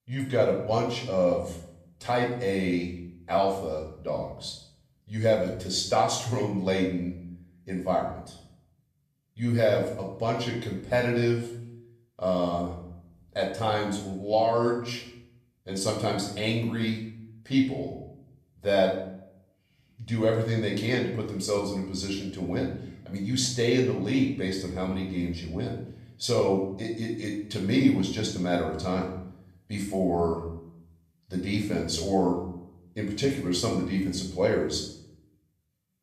you've got a bunch of type A alpha dogs. You have a testosterone laden environment. You have a bunch of competitive, uh, at times large and sometimes angry people that do everything they can to put themselves in a position to win. I mean, you stay in the league based on how many games you win. So it it, it to me was just a matter of time before the defense or in particular some of the defensive players,